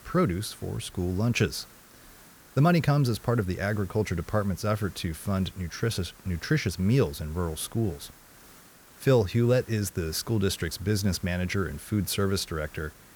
produce for school lunches. The money comes as part of the Agriculture Department's effort to fund nutritious, nutritious meals in rural schools. Phil Hewlett is the school district's business manager and food service director.